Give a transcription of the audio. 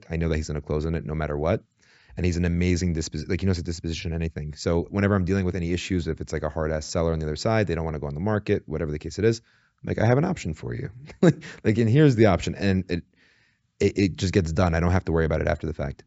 i know that he's going to close on it no matter what and he's an amazing disposi- like, you know, disposition like he knows his disposition anything so whenever i'm dealing with any issues if it's like a hard-ass seller on the other side they don't want to go on the market whatever the case it is I'm like i have an option for you like and here's the option and it, it it just gets done i don't have to worry about it after the fact